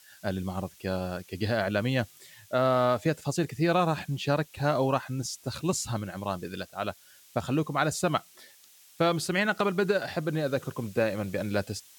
للمعرض ك كجهه اعلاميه آه فيها تفاصيل كثيره راح نشاركها او راح نستخلصها من عمران باذن الله تعالى فخلوكم على السمع فمستمعينا قبل البدء احب اني اذكركم دائما بان لا تست